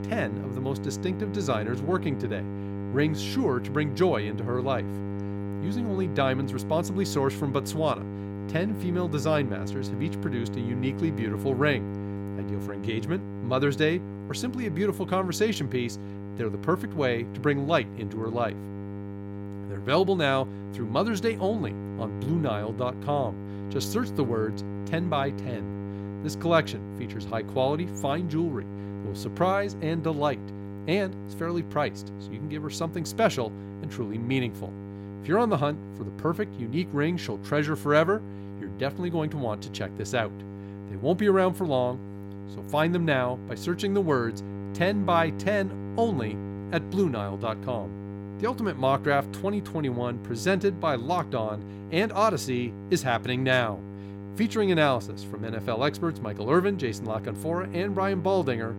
10 of the most distinctive designers working today, rings sure to bring joy into her life. Using only diamonds responsibly sourced from Botswana, 10 female design masters have each produced a uniquely beautiful ring. Ideal for engagement, Mother's Day, or simply a beautiful conversation piece. They're the perfect way to bring light into her life. They're available now through Mother's Day only on Bluenile.com. Just search the words 10x10. 10 10. This collection features high quality, fine jewelry that will surprise and delight, and it's fairly priced, so you can give her something special and truly meaningful. If you're on the hunt for the perfect, unique ring she'll treasure forever, you're definitely going to want to check this out. They won't be around for long, so find them now by searching the words. 10 by 10 only at BlueNile.com. The Ultimate Mock Draft 2021, presented by Locked On and Odyssey, is happening now. Featuring analysis from NFL experts Michael Irvin, Jason Laconfora, and Brian Baldinger,